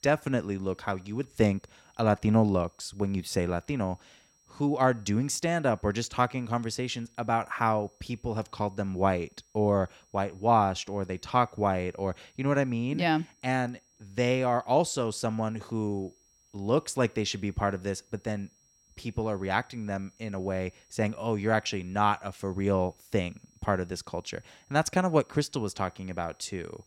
definitely look how you would think a latino looks when you say latino who are doing stand-up or just talking conversations about how people have called them white or whitewashed or they talk white or you know what i mean yeah and they are also someone who looks like they should be part of this but then people are reacting to them in a way saying oh you're actually not a for real thing part of this culture and that's kind of what crystal was talking about too